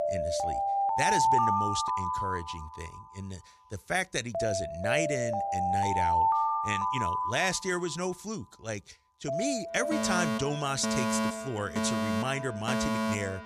in this league. That has been the most encouraging thing, and the, the fact that he does it night in and night out, and you know, last year was no fluke. Like to me, every time Domas takes the floor, it's a reminder Monty McNair